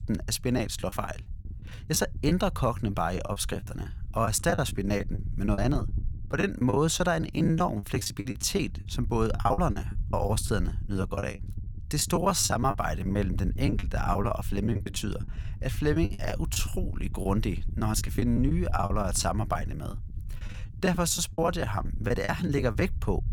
af spinat slår fejl, jeg så ændrer kokkene bare i opskrifterne og erstatter spinaten med noget andet. På den måde så er der en enorm fleksibilitet, som både avlerne og årstiderne nyder godt af. Det store samarbejde mellem den enkelte avler og Flemming betyder, at Flemming er utrolig grundig, når han skal finde nye avler at samarbejde med. Derfor så spurgte jeg ham, hvad det er, han lægger vægt på,